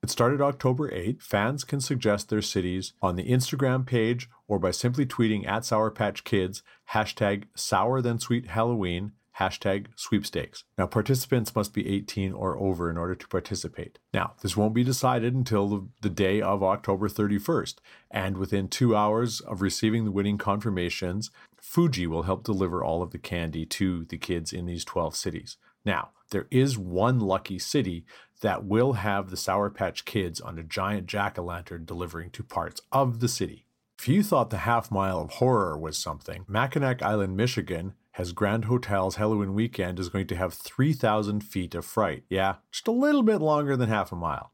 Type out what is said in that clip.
It started October 8th. Fans can suggest their cities on the Instagram page or by simply tweeting at Sourpatch Kids, hashtag sour than sweet Halloween, hashtag sweepstakes. Now, participants must be 18 or over in order to participate. Now, this won't be decided until the, the day of October 31st. And within two hours of receiving the winning confirmations, Fuji will help deliver all of the candy to the kids in these 12 cities. Now, there is one lucky city that will have the Sour Patch kids on a giant jack o' lantern delivering to parts of the city. If you thought the half mile of horror was something, Mackinac Island, Michigan. Has Grand Hotel's Halloween weekend is going to have 3,000 feet of fright. Yeah, just a little bit longer than half a mile